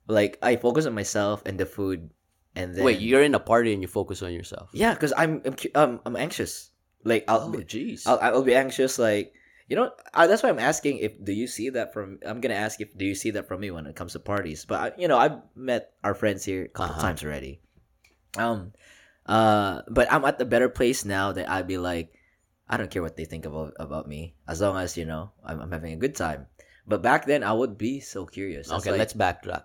like I focus on myself and the food, and then, wait, you're in a party and you focus on yourself. Yeah, because I'm, I'm I'm anxious. Like I'll, oh, geez. I'll I'll be anxious. Like you know, I, that's why I'm asking. If do you see that from I'm gonna ask if do you see that from me when it comes to parties. But I, you know, I've met our friends here a couple uh-huh. times already. Um, uh, but I'm at the better place now that I'd be like, I don't care what they think about about me as long as you know I'm, I'm having a good time but back then i would be so curious That's okay like, let's backtrack